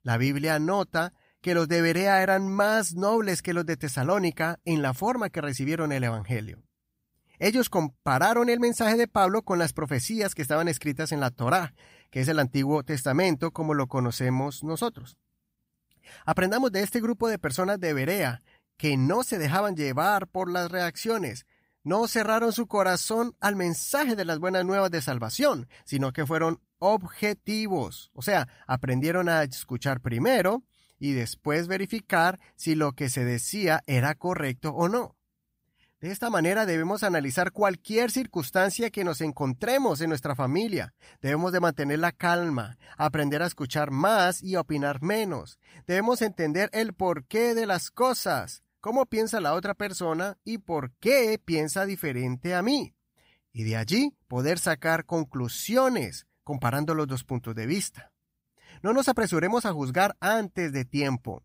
La Biblia nota que los de Berea eran más nobles que los de Tesalónica en la forma que recibieron el evangelio. Ellos compararon el mensaje de Pablo con las profecías que estaban escritas en la Torá, que es el Antiguo Testamento como lo conocemos nosotros. Aprendamos de este grupo de personas de Berea que no se dejaban llevar por las reacciones no cerraron su corazón al mensaje de las buenas nuevas de salvación, sino que fueron objetivos. O sea, aprendieron a escuchar primero y después verificar si lo que se decía era correcto o no. De esta manera debemos analizar cualquier circunstancia que nos encontremos en nuestra familia. Debemos de mantener la calma, aprender a escuchar más y a opinar menos. Debemos entender el porqué de las cosas cómo piensa la otra persona y por qué piensa diferente a mí, y de allí poder sacar conclusiones comparando los dos puntos de vista. No nos apresuremos a juzgar antes de tiempo.